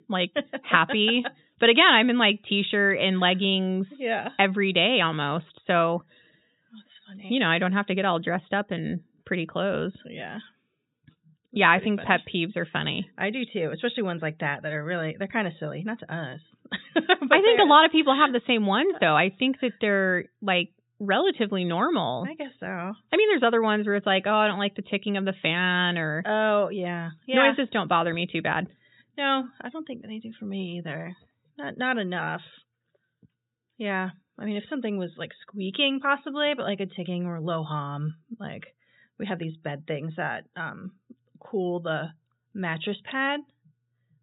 like happy. But again, I'm in like t shirt and leggings yeah. every day almost. So, That's funny. you know, I don't have to get all dressed up in pretty clothes. Yeah. That's yeah, I think funny. pet peeves are funny. I do too, especially ones like that that are really, they're kind of silly. Not to us. I think they're... a lot of people have the same ones though. I think that they're like relatively normal. I guess so. I mean, there's other ones where it's like, oh, I don't like the ticking of the fan or. Oh, yeah. yeah. Noises don't bother me too bad. No, I don't think that they do for me either. Not, not enough. Yeah, I mean, if something was like squeaking, possibly, but like a ticking or low hum, like we have these bed things that um cool the mattress pad.